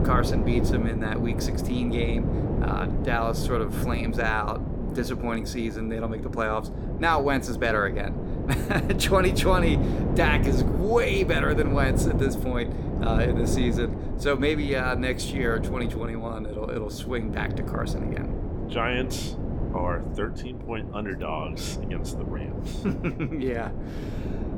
Carson beats him in that week 16 game. Uh, Dallas sort of flames out, disappointing season. They don't make the playoffs. Now Wentz is better again. 2020 Dak is way better than Wentz at this point uh, in the season, so maybe uh, next year, 2021, it'll it'll swing back to Carson again. Giants are 13 point underdogs against the Rams. yeah,